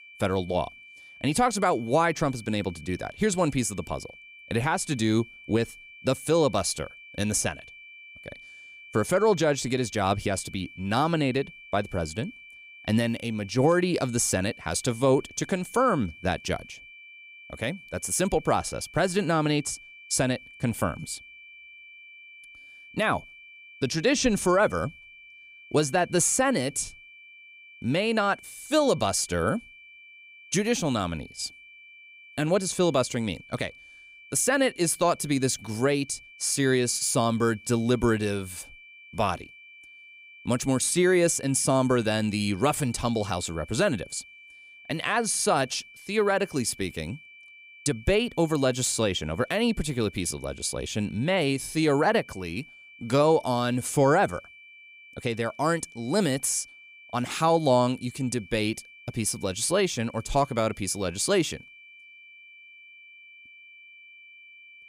Federal law. And he talks about why Trump has been able to do that. Here's one piece of the puzzle. It has to do with the filibuster in the Senate. Okay. For a federal judge to get his job, he has to be nominated by the president, and then a majority of the Senate has to vote to confirm that judge. Okay? That's a simple process. President nominates, Senate confirms. Now, the tradition forever was that the Senate may not filibuster. Judicial nominees. And what does filibustering mean? Okay, the Senate is thought to be this great, serious, somber, deliberative body. Much more serious and somber than the rough and tumble House of Representatives. And as such, theoretically speaking, debate over legislation, over any particular piece of legislation, may theoretically go on forever. Okay, there aren't limits on how long you can debate. A piece of legislation or talk about a piece of legislation.